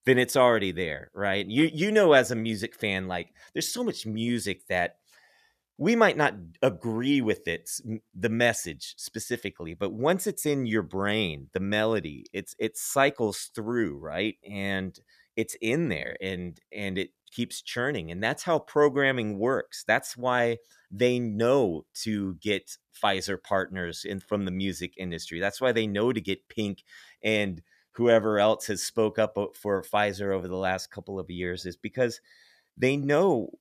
then it's already there right you you know as a music fan like there's so much music that we might not agree with it, the message specifically but once it's in your brain the melody it's it cycles through right and it's in there and and it keeps churning and that's how programming works that's why they know to get Pfizer partners in from the music industry that's why they know to get pink and whoever else has spoke up for Pfizer over the last couple of years is because they know